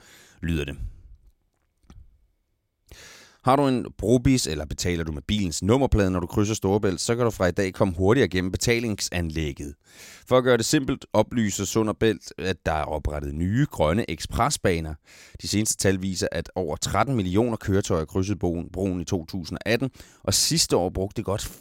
lyder det. Har du en brobis eller betaler du med bilens nummerplade, når du krydser Storebælt, så kan du fra i dag komme hurtigere gennem betalingsanlægget. For at gøre det simpelt oplyser Bælt, at der er oprettet nye grønne ekspresbaner. De seneste tal viser, at over 13 millioner køretøjer krydsede broen i 2018, og sidste år brugte det